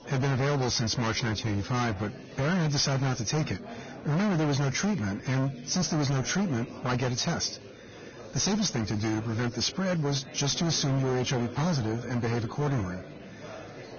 had been available since March 1985, but Barry and I decided not to take it. And remember, there was no treatment. And since there was no treatment, why get a test? The safest thing to do to prevent the spread was just to assume you were HIV positive and behave accordingly.